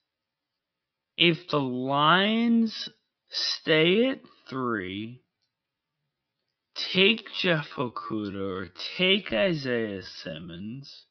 if the Lions stay at three, take Jeff Okuda or take Isaiah Simmons,